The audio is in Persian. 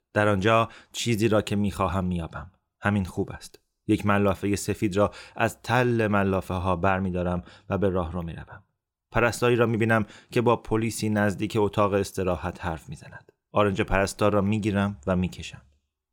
در آنجا چیزی را که میخواهم میابم. همین خوب است یک ملافه سفید را از تل ملافه ها بر می دارم و به راه رو می روم پرستاری را می بینم که با پلیسی نزدیک اتاق استراحت حرف میزند. زند آرنج پرستار را می گیرم و می کشم